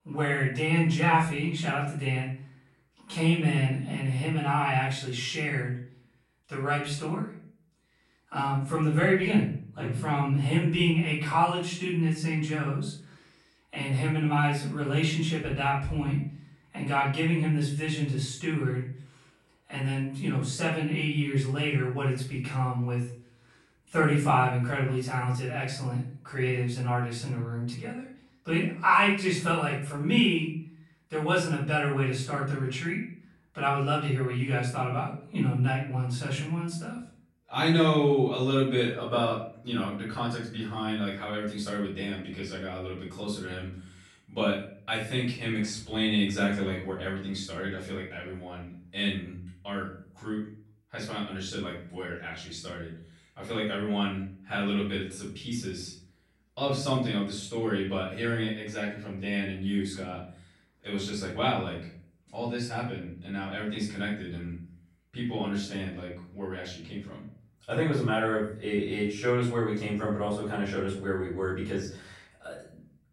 Where Dan Jaffe, shout out to Dan, came in and him and I actually shared the ripe story um, from the very beginning, like mm-hmm. from him being a college student at St. Joe's and him and my relationship at that point, and God giving him this vision to steward. And then, you know, seven, eight years later, what it's become with 35 incredibly talented, excellent creatives and artists in a room together but i just felt like for me there wasn't a better way to start the retreat but i would love to hear what you guys thought about you know night one session one stuff i know a little bit about you know the context behind like how everything started with dan because i got a little bit closer to him but i think him explaining exactly like where everything started i feel like everyone in our group has finally understood like where it actually started i feel like everyone had a little bit of pieces of something of the story but hearing it exactly from Dan and you Scott it was just like wow like all this happened and now everything's connected and people understand like where we actually came from i think it was a matter of it, it showed us where we came from but also kind of showed us where we were because